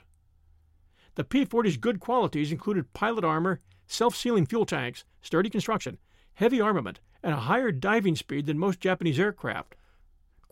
The P 40's good qualities included pilot armor, self sealing fuel tanks, sturdy construction, heavy armament, and a higher diving speed than most Japanese aircraft,